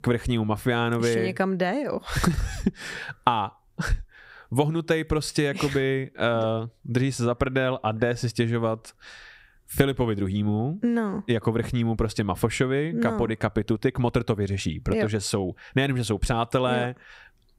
k vrchnímu mafiánovi. Ještě někam jde, jo. A vohnutej prostě jakoby uh, drží se za prdel a jde si stěžovat Filipovi druhýmu, no. jako vrchnímu prostě Mafošovi, Kapody, Kapituty, k to vyřeší, protože jo. jsou, nejenom, že jsou přátelé, jo.